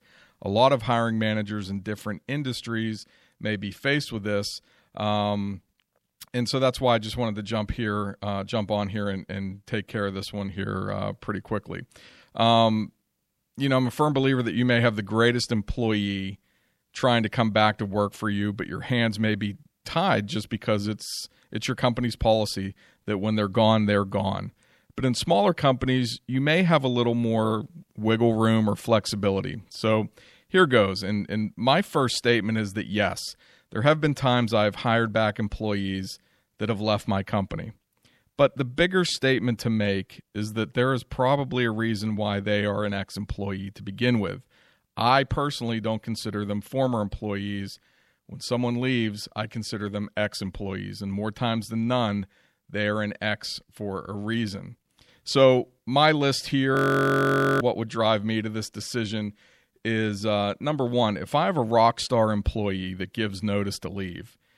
a lot of hiring managers in different industries may be faced with this. Um, and so that's why I just wanted to jump here, uh, jump on here, and, and take care of this one here uh, pretty quickly. Um, you know, I'm a firm believer that you may have the greatest employee trying to come back to work for you, but your hands may be tied just because it's it's your company's policy that when they're gone they're gone. But in smaller companies, you may have a little more wiggle room or flexibility. So, here goes. And and my first statement is that yes, there have been times I've hired back employees that have left my company. But the bigger statement to make is that there is probably a reason why they are an ex-employee to begin with. I personally don't consider them former employees when someone leaves, I consider them ex employees, and more times than none, they are an ex for a reason. So, my list here what would drive me to this decision is uh, number one, if I have a rock star employee that gives notice to leave